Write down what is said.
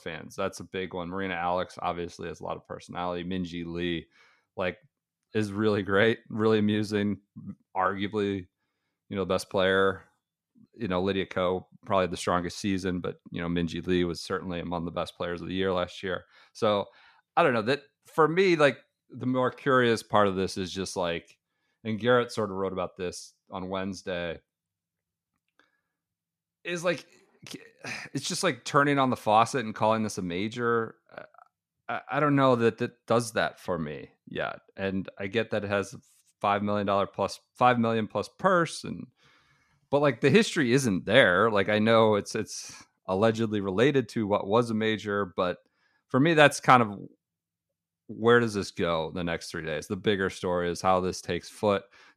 fans, that's a big one. Marina Alex obviously has a lot of personality. Minji Lee, like, is really great, really amusing. Arguably, you know, the best player. You know Lydia Ko probably the strongest season, but you know Minji Lee was certainly among the best players of the year last year. So I don't know that for me. Like the more curious part of this is just like, and Garrett sort of wrote about this on Wednesday. Is like it's just like turning on the faucet and calling this a major. I don't know that that does that for me yet. And I get that it has five million dollar plus plus five million plus purse and. But well, like the history isn't there. Like, I know it's it's allegedly related to what was a major, but for me, that's kind of where does this go the next three days? The bigger story is how this takes foot.